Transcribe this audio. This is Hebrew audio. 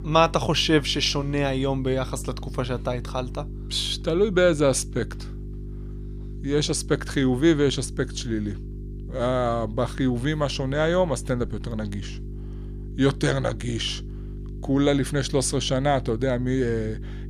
מה אתה חושב ששונה היום ביחס לתקופה שאתה התחלת? פש, תלוי באיזה אספקט. יש אספקט חיובי ויש אספקט שלילי. בחיובי, מה שונה היום, הסטנדאפ יותר נגיש. יותר נגיש. כולה לפני 13 שנה, אתה יודע, מי,